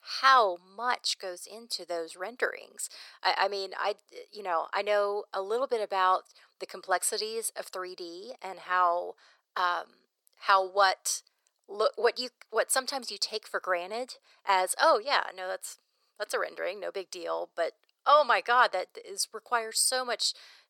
how much goes into those renderings i, I mean i you know i know a little bit about the complexities of 3D and how um how what look what you what sometimes you take for granted as oh yeah no that's that's a rendering no big deal but oh my god that is requires so much uh